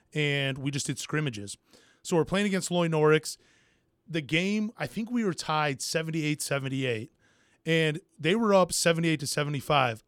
And we just did scrimmages. So we're playing against Lloyd Norricks. The game, I think we were tied 78-78, and they were up 78 to